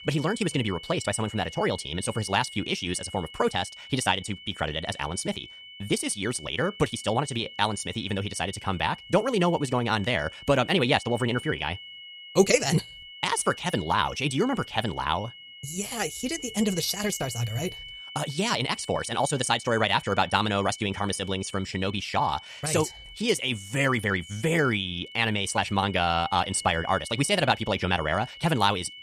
but he learned he was going to be replaced by someone from the editorial team. And so for his last few issues as a form of protest, he decided to be credited as Alan Smithy. This is years later, but he still wanted to be Alan Smithy, even though he decided to come back. Don't really know what was going on there. But um, anyway, yes, the Wolverine Interfury guy. Okay, then. As for Kevin Lau, Jay, do you remember Kevin Lau? Yeah, he did the end of the Shatterstar saga, right? Uh, yeah, in X Force, and also the side story right after about Domino rescuing Karma's siblings from Shinobi Shaw. Right, so he is a very very very anime slash manga uh, inspired artist like we say that about people like joe madderrera kevin lau is